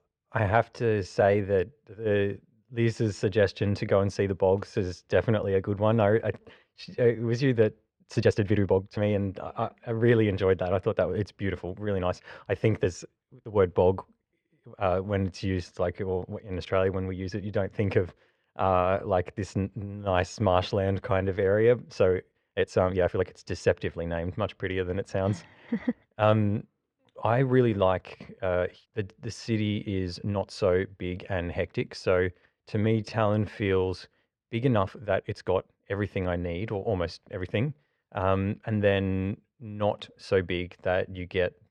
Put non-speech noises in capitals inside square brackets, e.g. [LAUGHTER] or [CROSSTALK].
I have to say that the Lisa's suggestion to go and see the bogs is definitely a good one. I, I it was you that suggested viru Bog to me and I, I really enjoyed that. I thought that it's beautiful, really nice. I think there's the word bog, uh, when it's used, like or in Australia, when we use it, you don't think of, uh, like this n- nice marshland kind of area, so it's, um, yeah, I feel like it's deceptively named, much prettier than it sounds, [LAUGHS] um, I really like uh, the, the city is not so big and hectic. So to me, Tallinn feels big enough that it's got everything I need, or almost everything, um, and then not so big that you get